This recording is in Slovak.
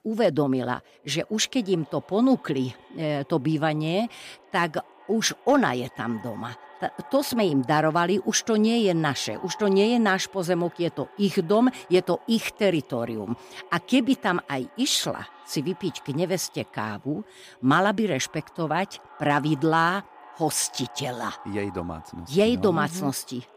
uvedomila, že už keď im to ponúkli, e, to bývanie, tak už ona je tam doma. To sme im darovali, už to nie je naše. Už to nie je náš pozemok, je to ich dom, je to ich teritorium. A keby tam aj išla si vypiť k neveste kávu, mala by rešpektovať pravidlá hostiteľa. Jej domácnosti. Jej no, domácnosti,